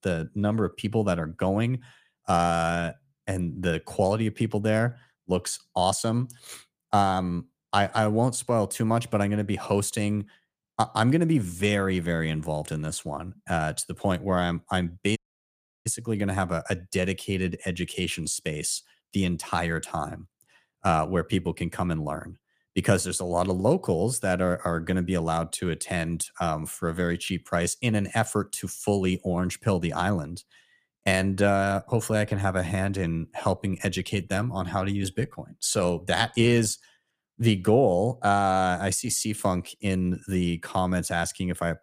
the number of people that are going uh, and the quality of people there looks awesome. Um, I I won't spoil too much but I'm gonna be hosting I'm gonna be very very involved in this one uh, to the point where I'm I'm basically gonna have a, a dedicated education space the entire time. Uh, where people can come and learn because there's a lot of locals that are, are going to be allowed to attend um, for a very cheap price in an effort to fully orange pill the island. And uh, hopefully, I can have a hand in helping educate them on how to use Bitcoin. So that is the goal. Uh, I see C Funk in the comments asking if I